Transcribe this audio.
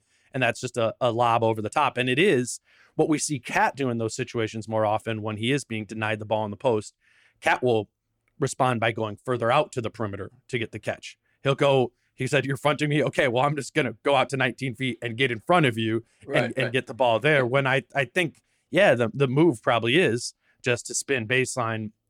And that's just a, a lob over the top. And it is what we see Cat do in those situations more often when he is being denied the ball in the post. Cat will respond by going further out to the perimeter to get the catch. He'll go he said you're fronting me okay well i'm just going to go out to 19 feet and get in front of you right, and, and right. get the ball there when i, I think yeah the, the move probably is just to spin baseline